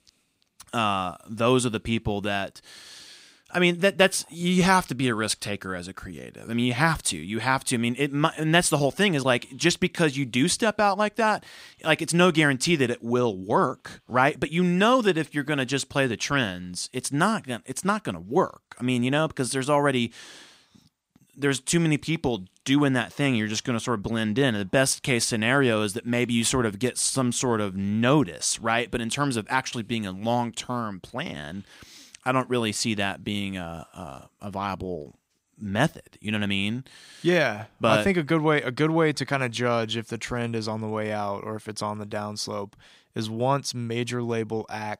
those are the people that I mean, that that's you have to be a risk taker as a creative. I mean, you have to. You have to. I mean, it and that's the whole thing, is like just because you do step out like that, like it's no guarantee that it will work, right? But you know that if you're gonna just play the trends, it's not gonna it's not gonna work. I mean, you know, because there's already there's too many people doing that thing. You're just going to sort of blend in. And the best case scenario is that maybe you sort of get some sort of notice, right? But in terms of actually being a long term plan, I don't really see that being a, a a viable method. You know what I mean? Yeah, but I think a good way a good way to kind of judge if the trend is on the way out or if it's on the downslope is once major label